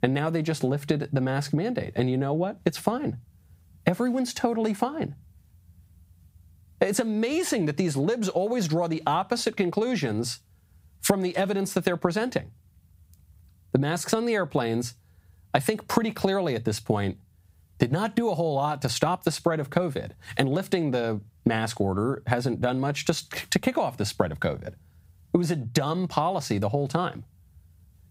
And now they just lifted the mask mandate. And you know what? It's fine. Everyone's totally fine. It's amazing that these libs always draw the opposite conclusions. From the evidence that they're presenting. The masks on the airplanes, I think pretty clearly at this point, did not do a whole lot to stop the spread of COVID. And lifting the mask order hasn't done much just to kick off the spread of COVID. It was a dumb policy the whole time.